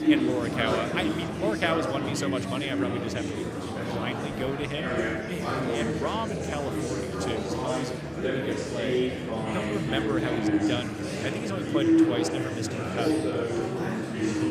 and Morikawa. I mean, Morikawa has won me so much money, I probably just have to, you know, blindly go to him. I mean, and Rom in California too is always a really good play. Don't remember how he's done here. I think he's only played it twice, never missed a cut, but